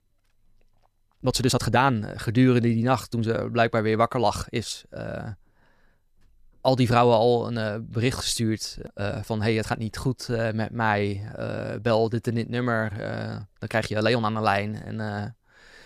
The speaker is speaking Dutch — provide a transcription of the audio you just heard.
Wat ze dus had gedaan gedurende die nacht. toen ze blijkbaar weer wakker lag. is. Uh, al die vrouwen al een bericht gestuurd. Uh, van hey, het gaat niet goed uh, met mij. Uh, bel dit en dit nummer. Uh, dan krijg je Leon aan de lijn en